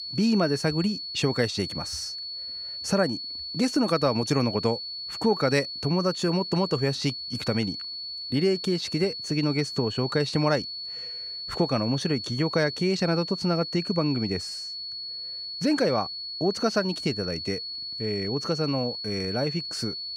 B まで探り、紹介していきます。さらに、ゲストの方はもちろんのこと、福岡で友達をもっともっと増やしていくために、リレー形式で次のゲストを紹介してもらい、福岡の面白い企業家や経営者などと繋がっていく番組です。前回は、大塚さんに来てていいただいて、えー、大塚さんの、えー、ライフィック x